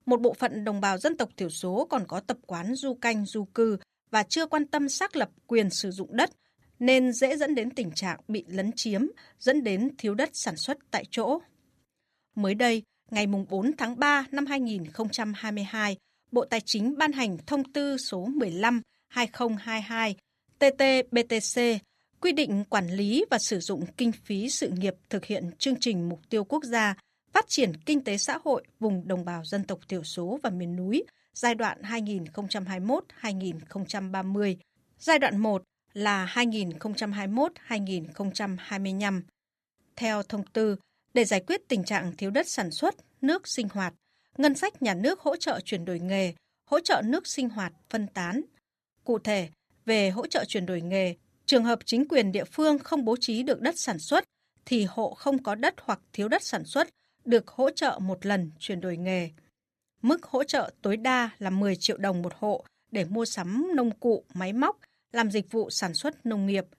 một bộ phận đồng bào dân tộc thiểu số còn có tập quán du canh du cư và chưa quan tâm xác lập quyền sử dụng đất nên dễ dẫn đến tình trạng bị lấn chiếm, dẫn đến thiếu đất sản xuất tại chỗ. Mới đây Ngày 4 tháng 3 năm 2022, Bộ Tài chính ban hành Thông tư số 15/2022/TT-BTC quy định quản lý và sử dụng kinh phí sự nghiệp thực hiện chương trình mục tiêu quốc gia phát triển kinh tế xã hội vùng đồng bào dân tộc thiểu số và miền núi giai đoạn 2021-2030. Giai đoạn 1 là 2021-2025. Theo Thông tư để giải quyết tình trạng thiếu đất sản xuất, nước sinh hoạt, ngân sách nhà nước hỗ trợ chuyển đổi nghề, hỗ trợ nước sinh hoạt phân tán. Cụ thể, về hỗ trợ chuyển đổi nghề, trường hợp chính quyền địa phương không bố trí được đất sản xuất thì hộ không có đất hoặc thiếu đất sản xuất được hỗ trợ một lần chuyển đổi nghề. Mức hỗ trợ tối đa là 10 triệu đồng một hộ để mua sắm nông cụ, máy móc làm dịch vụ sản xuất nông nghiệp,